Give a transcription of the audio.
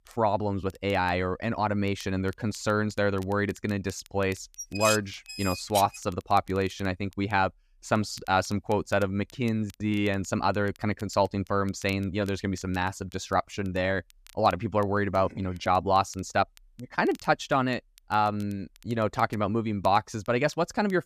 problems with AI or and automation and their concerns. There, they're worried it's going to displace large, you know, swaths of the population. I think we have some uh, some quotes out of McKinsey and some other kind of consulting firms saying, you know, there's going to be some massive disruption there. A lot of people are worried about you know job loss and stuff. You kind of touched on it, um, you know, talking about moving boxes. But I guess what's kind of your